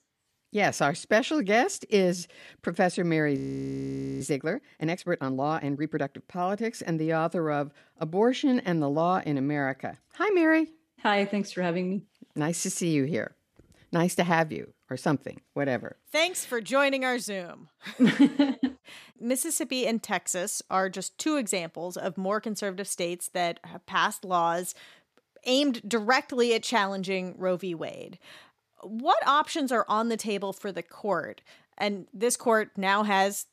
Yes, our special guest is Professor Mary Ziegler, an expert on law and reproductive politics and the author of Abortion and the Law in America. Hi, Mary. Hi, thanks for having me. Nice to see you here. Nice to have you or something, whatever. Thanks for joining our Zoom. Mississippi and Texas are just two examples of more conservative states that have passed laws aimed directly at challenging Roe v. Wade. What options are on the table for the court? And this court now has